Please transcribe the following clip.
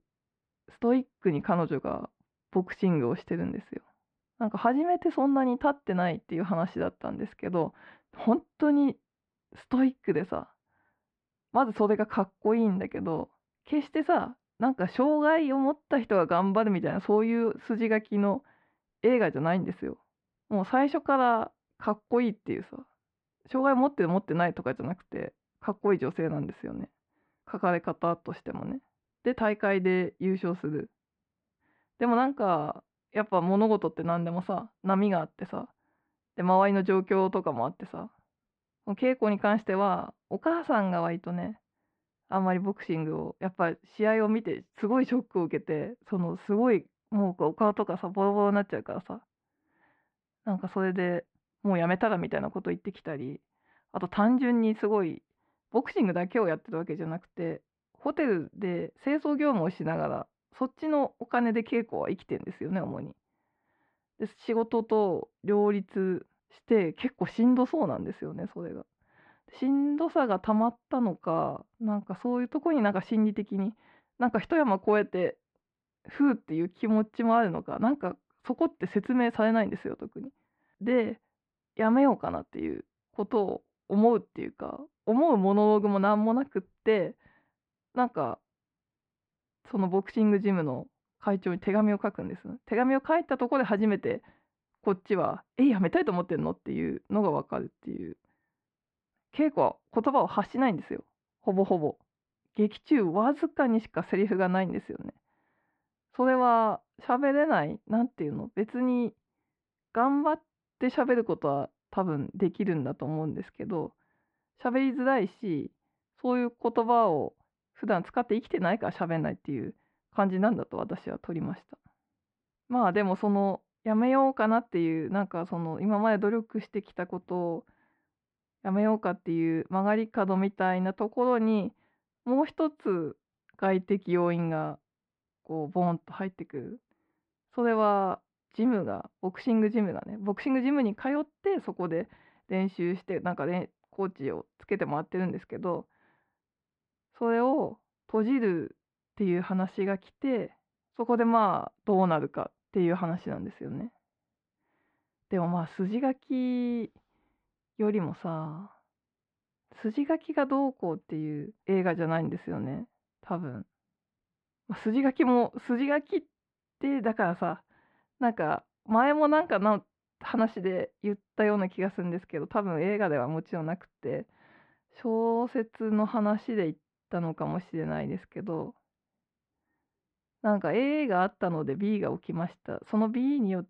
、ストイックに彼女が、ボクシングをしてるんですよ。なんか、初めてそんなに立ってないっていう話だったんですけど、本当に、ストイックでさ、まずそれがかっこいいんだけど、決してさ、なんか、障害を持った人が頑張るみたいな、そういう筋書きの映画じゃないんですよ。もう最初から、かっこいいっていうさ、障害を持ってる持ってないとかじゃなくて、かっこいい女性なんですよね。書かれ方としてもね。で、大会で優勝する。でもなんか、やっぱ物事って何でもさ、波があってさ、で、周りの状況とかもあってさ、稽古に関しては、お母さんが割とね、あんまりボクシングを、やっぱ試合を見てすごいショックを受けて、そのすごい、もうお顔とかさ、ボロボロになっちゃうからさ、なんかそれでもうやめたらみたいなこと言ってきたり、あと単純にすごい、ボクシングだけをやってたわけじゃなくて、ホテルで清掃業務をしながら、そっちのお金で稽古は生きてるんですよね、主にで。仕事と両立して、結構しんどそうなんですよね、それが。しんどさが溜まったのか、なんかそういうとこになんか心理的に、なんか一山越えて、ふうっていう気持ちもあるのか、なんかそこって説明されないんですよ、特に。で、やめようかなっていうことを思うっていうか、思うモノローグも何もなくって、なんか、そのボクシングジムの会長に手紙を書くんです。手紙を書いたところで初めて、こっちは、え、やめたいと思ってんのっていうのがわかるっていう。稽古は言葉を発しないんですよ。ほぼほぼ。劇中わずかにしかセリフがないんですよね。それは喋れないなんていうの別に、頑張って喋ることは多分できるんだと思うんですけど、喋りづらいし、そういう言葉を普段使って生きてないから喋んないっていう感じなんだと私は取りました。まあでもそのやめようかなっていう、なんかその今まで努力してきたことをやめようかっていう曲がり角みたいなところにもう一つ外的要因がこうボーンと入ってくる。それはジムが、ボクシングジムがね、ボクシングジムに通ってそこで練習して、なんかね、コーチをつけけてもらってっるんですけどそれを閉じるっていう話が来てそこでまあどうなるかっていう話なんですよねでもまあ筋書きよりもさ筋書きがどうこうっていう映画じゃないんですよね多分筋書きも筋書きってだからさなんか前もなんかな話で言ったような気がするんですけど、多分映画ではもちろんなくて、小説の話で言ったのかもしれないですけど、なんか A があったので B が起きました。その B によ